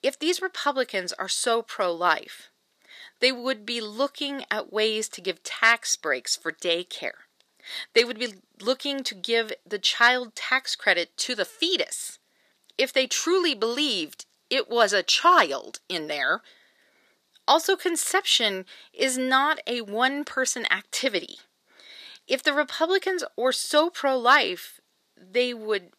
If these Republicans are so pro-life, they would be looking at ways to give tax breaks for daycare. They would be looking to give the child tax credit to the fetus if they truly believed it was a child in there. Also, conception is not a one person activity. If the Republicans were so pro life, they would